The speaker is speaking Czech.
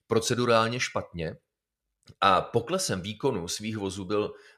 procedurálně špatně a poklesem výkonu svých vozů byl